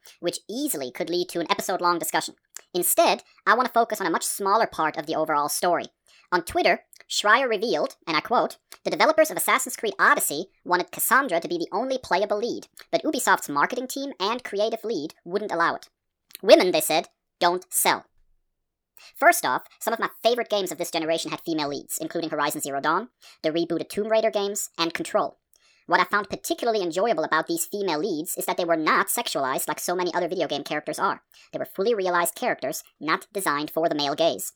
which easily could lead to an episode long discussion. Instead, I want to focus on a much smaller part of the overall story. On Twitter, Schreier revealed, and I quote, the developers of Assassin's Creed Odyssey wanted Cassandra to be the only playable lead. But Ubisoft's marketing team and creative lead wouldn't allow it. Women, they said, don't sell. First off, some of my favorite games of this generation had female leads, including Horizon Zero Dawn, the rebooted Tomb Raider games, and Control. What I found particularly enjoyable about these female leads is that they were not sexualized like so many other video game characters are they were fully realized characters not designed for the male gaze